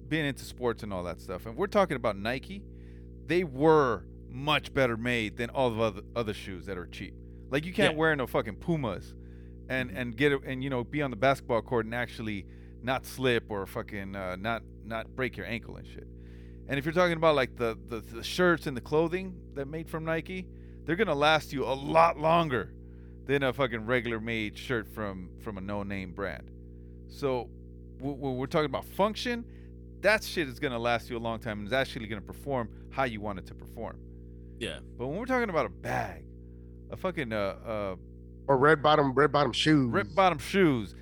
been into sports and all that stuff. And we're talking about Nike they were much better made than all the other, other shoes that are cheap. Like you can't yeah. wear no fucking Pumas. And, mm-hmm. and get it and you know be on the basketball court and actually not slip or fucking uh, not not break your ankle and shit and if you're talking about like the, the the shirts and the clothing that made from nike they're gonna last you a lot longer than a fucking regular made shirt from from a no name brand so w- when we're talking about function that shit is gonna last you a long time and it's actually gonna perform how you want it to perform yeah but when we're talking about a bag a fucking uh uh or red bottom, red bottom shoes. Red bottom shoes.